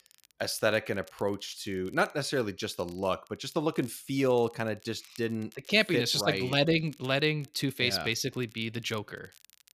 aesthetic and approach to not necessarily just the look, but just the look and feel kind of just didn't, it can't be, it's just right. like letting, letting two face yeah. basically be the Joker,